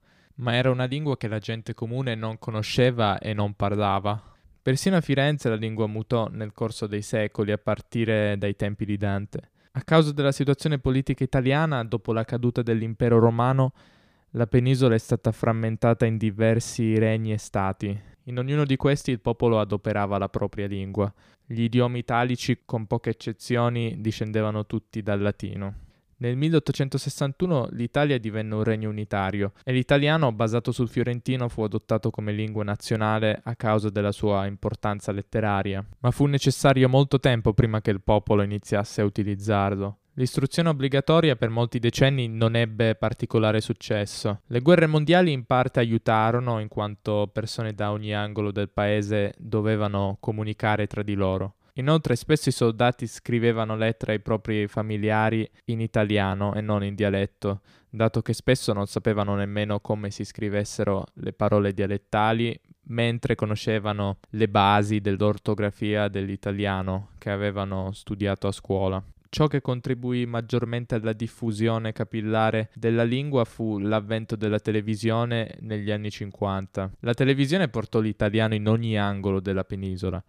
ma era una lingua che la gente comune non conosceva e non parlava. Persino a Firenze la lingua mutò nel corso dei secoli a partire dai tempi di Dante. A causa della situazione politica italiana, dopo la caduta dell'impero romano, la penisola è stata frammentata in diversi regni e stati. In ognuno di questi il popolo adoperava la propria lingua. Gli idiomi italici, con poche eccezioni, discendevano tutti dal latino. Nel 1861 l'Italia divenne un regno unitario e l'italiano, basato sul fiorentino, fu adottato come lingua nazionale a causa della sua importanza letteraria. Ma fu necessario molto tempo prima che il popolo iniziasse a utilizzarlo. L'istruzione obbligatoria per molti decenni non ebbe particolare successo. Le guerre mondiali in parte aiutarono in quanto persone da ogni angolo del paese dovevano comunicare tra di loro. Inoltre spesso i soldati scrivevano lettere ai propri familiari in italiano e non in dialetto, dato che spesso non sapevano nemmeno come si scrivessero le parole dialettali, mentre conoscevano le basi dell'ortografia dell'italiano che avevano studiato a scuola. Ciò che contribuì maggiormente alla diffusione capillare della lingua fu l'avvento della televisione negli anni 50. La televisione portò l'italiano in ogni angolo della penisola.